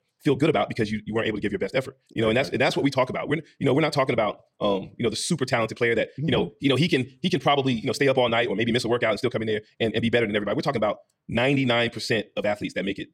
feel good about because you you weren't able to give your best effort. You know, exactly. and that's and that's what we talk about. We're you know, we're not talking about um, you know, the super talented player that, you know, mm-hmm. you know, he can he can probably, you know, stay up all night or maybe miss a workout and still come in there and and be better than everybody. We're talking about 99% of athletes that make it